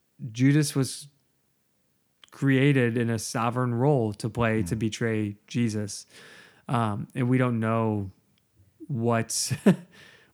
judas was created in a sovereign role to play mm. to betray jesus um, and we don't know what